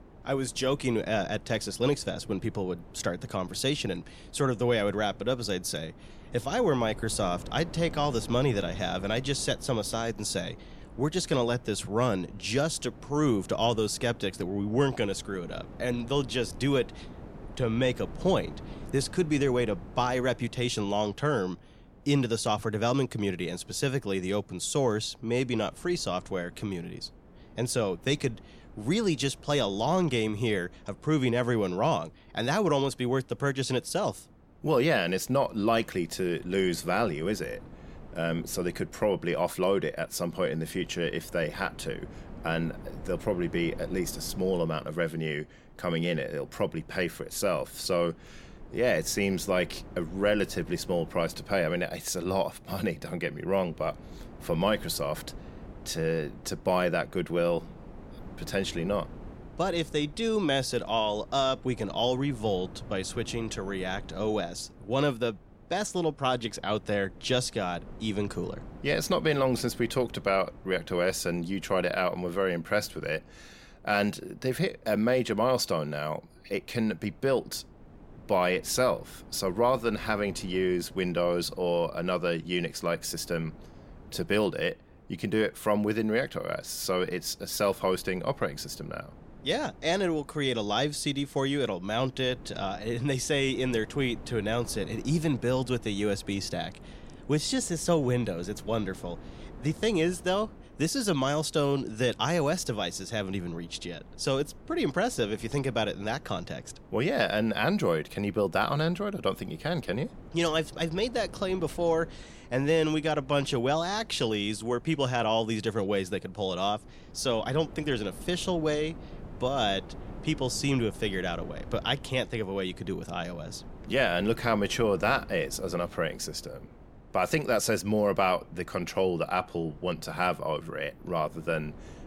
I was joking at, at Texas Linux Fest when people would start the conversation, and sort of the way I would wrap it up is I'd say, "If I were Microsoft, I'd take all this money that I have and I would just set some aside and say." We're just going to let this run just to prove to all those skeptics that we weren't going to screw it up. And they'll just do it to make a point. This could be their way to buy reputation long term into the software development community and specifically the open source, maybe not free software communities. And so they could really just play a long game here of proving everyone wrong. And that would almost be worth the purchase in itself. Well, yeah. And it's not likely to lose value, is it? Um, so they could probably offload it at some point in the future if they had to and there'll probably be at least a small amount of revenue coming in it it'll probably pay for itself so yeah it seems like a relatively small price to pay I mean it's a lot of money don't get me wrong but for Microsoft to to buy that goodwill potentially not but if they do mess it all up we can all revolt by switching to react os one of the Best little projects out there just got even cooler. Yeah, it's not been long since we talked about ReactOS and you tried it out and were very impressed with it. And they've hit a major milestone now. It can be built by itself. So rather than having to use Windows or another Unix like system to build it, you can do it from within ReactOS. So it's a self hosting operating system now. Yeah, and it will create a live CD for you. It'll mount it, uh, and they say in their tweet to announce it. It even builds with a USB stack, which just is so Windows. It's wonderful. The thing is, though, this is a milestone that iOS devices haven't even reached yet. So it's pretty impressive if you think about it in that context. Well, yeah, and Android. Can you build that on Android? I don't think you can. Can you? You know, I've I've made that claim before, and then we got a bunch of well, actuallys where people had all these different ways they could pull it off. So I don't think there's an official way but people seem to have figured out a way but i can't think of a way you could do it with ios yeah and look how mature that is as an operating system but i think that says more about the control that apple want to have over it rather than